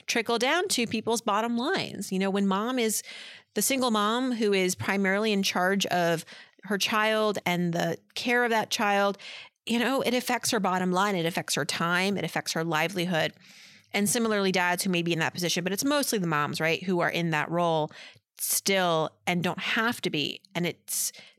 trickle down to people's bottom lines. You know, when mom is the single mom who is primarily in charge of her child and the care of that child, you know, it affects her bottom line, it affects her time, it affects her livelihood. And similarly, dads who may be in that position, but it's mostly the moms, right, who are in that role. Still, and don't have to be. And it's